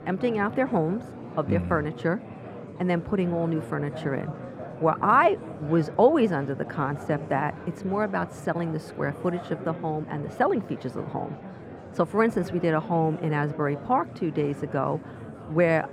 emptying out their homes of their mm-hmm. furniture and then putting all new furniture in well i was always under the concept that it's more about selling the square footage of the home and the selling features of the home so for instance we did a home in asbury park two days ago where